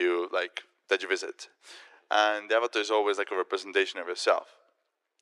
like that you visit. And the avatar is always like a representation of yourself.